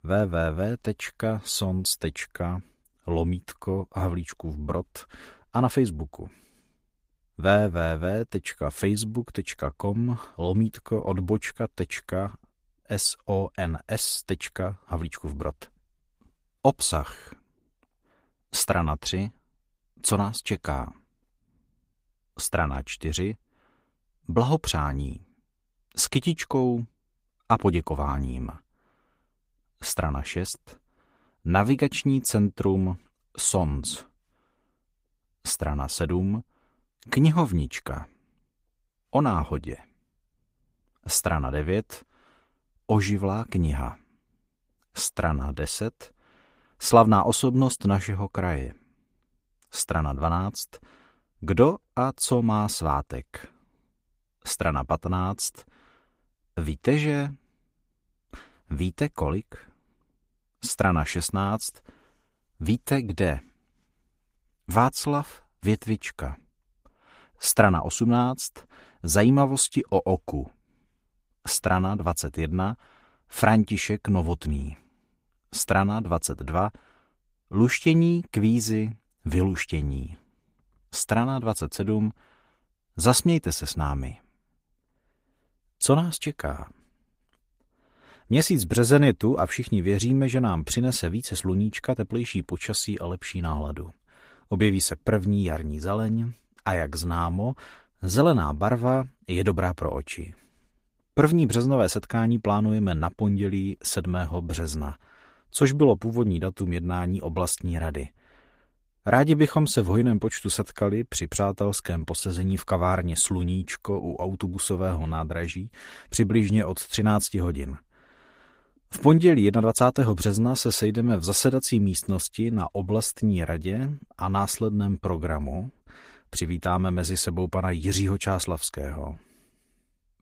www.sons.cz lomítko havlíčku v brod a na facebooku www.facebook.com lomítko odbočka.sons.havlíčku v brod obsah strana 3 co nás čeká strana 4 blahopřání s kytičkou a poděkováním strana 6 Navigační centrum SONZ. strana 7 Knihovnička O náhodě. strana 9 Oživlá kniha. strana 10 Slavná osobnost našeho kraje. strana 12 Kdo a co má svátek? strana 15 Víte, že? Víte kolik? Strana 16: Víte kde? Václav Větvička. Strana 18: Zajímavosti o oku. Strana 21: František Novotný. Strana 22: Luštění, kvízy, vyluštění. Strana 27: Zasmějte se s námi. Co nás čeká? Měsíc březen je tu a všichni věříme, že nám přinese více sluníčka, teplejší počasí a lepší náhledu. Objeví se první jarní zeleň a jak známo, zelená barva je dobrá pro oči. První březnové setkání plánujeme na pondělí 7. března, což bylo původní datum jednání Oblastní rady. Rádi bychom se v hojném počtu setkali při přátelském posezení v kavárně Sluníčko u autobusového nádraží přibližně od 13 hodin. V pondělí 21. března se sejdeme v zasedací místnosti na oblastní radě a následném programu. Přivítáme mezi sebou pana Jiřího Čáslavského.